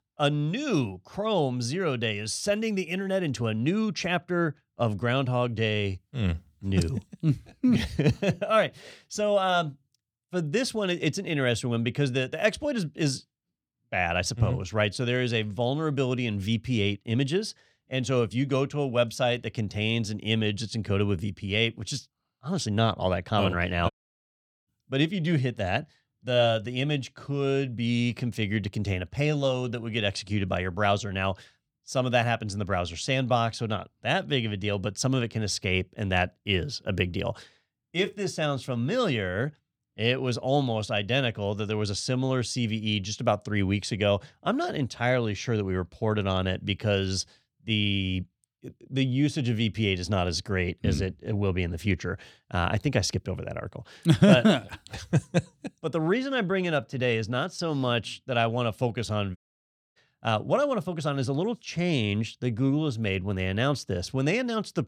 A new Chrome Zero Day is sending the internet into a new chapter of Groundhog Day. Mm. New. All right. So, um, for this one, it's an interesting one because the the exploit is, is, Bad, I suppose, mm-hmm. right? So there is a vulnerability in VP8 images, and so if you go to a website that contains an image that's encoded with VP8, which is honestly not all that common oh, right now, but if you do hit that, the the image could be configured to contain a payload that would get executed by your browser. Now, some of that happens in the browser sandbox, so not that big of a deal. But some of it can escape, and that is a big deal. If this sounds familiar. It was almost identical that there was a similar CVE just about three weeks ago. I'm not entirely sure that we reported on it because the the usage of VP8 is not as great mm. as it, it will be in the future. Uh, I think I skipped over that article but, but the reason I bring it up today is not so much that I want to focus on VP8. what I want to focus on is a little change that Google has made when they announced this when they announced the